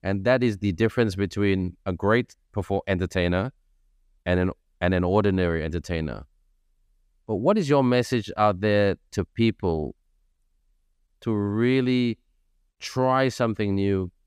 and that is the difference between a great performer entertainer and an and an ordinary entertainer but what is your message out there to people to really try something new